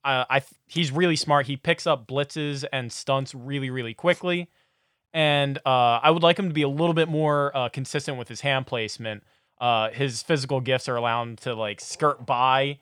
I—he's I, really smart. He picks up blitzes and stunts really, really quickly. And uh, I would like him to be a little bit more uh, consistent with his hand placement. Uh, his physical gifts are allowed to like skirt by uh,